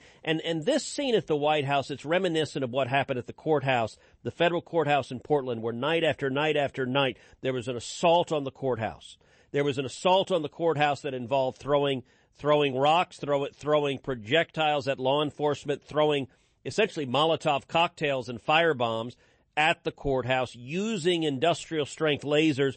and, and this scene at the White House, it's reminiscent of what happened at the courthouse, the federal courthouse in Portland, where night after night after night, there was an assault on the courthouse. There was an assault on the courthouse that involved throwing throwing rocks, throw, throwing projectiles at law enforcement, throwing essentially Molotov cocktails and fire bombs at the courthouse using industrial strength lasers